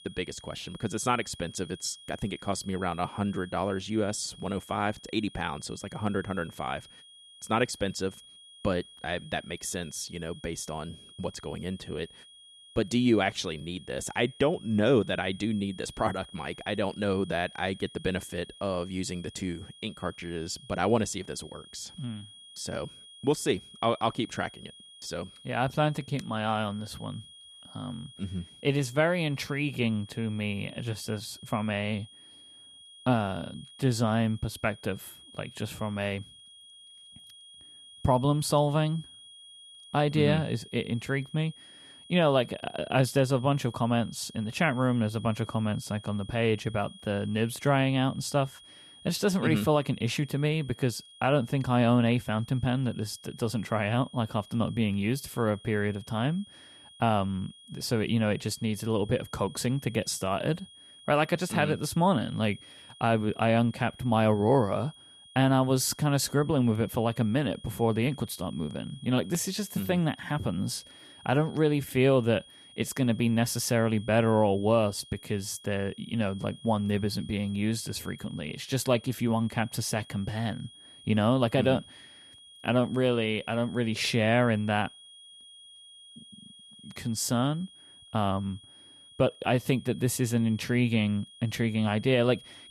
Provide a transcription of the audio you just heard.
the biggest question because it's not expensive. It's I think it cost me around $100 US, 105 to 80 pounds. So it's like 100 105. It's not expensive, but I, that makes sense, you know, based on what's going into it. But do you actually need this? I don't know that I do need this product, Mike. I don't know that I get the benefit of using the two ink cartridges, but I want to see if this works. Mm so we'll see I'll, I'll keep tracking it so yeah i plan to keep my eye on this one um, mm-hmm. it is very intriguing to me just as from a uh, design perspective like just from a problem solving idea mm-hmm. is it intrigued me you know like as there's a bunch of comments in the chat room there's a bunch of comments like on the page about the nibs drying out and stuff it just doesn't really mm-hmm. feel like an issue to me because I don't think I own a fountain pen that this doesn't try out like after not being used for a period of time. Um, so it, you know, it just needs a little bit of coaxing to get started, right? Like I just mm-hmm. had it this morning. Like I I uncapped my Aurora and i was kind of scribbling with it for like a minute before the ink would start moving you know like this is just the mm-hmm. thing that happens i don't really feel that it's going to be necessarily better or worse because the you know like one nib isn't being used as frequently it's just like if you uncapped a second pen you know like mm-hmm. i don't i don't really i don't really share in that concern um but i think that this is an intriguing intriguing idea like